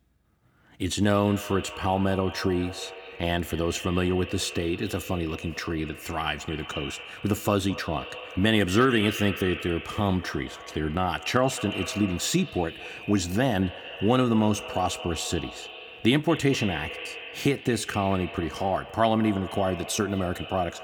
It's known for its palmetto trees and for those familiar with the state it's a funny looking tree that thrives near the coast with a fuzzy trunk many observing it think that they are palm trees which they are not. charleston its leading seaport was then one of the most prosperous cities the importation acts hit this colony pretty hard parliament even required that certain american products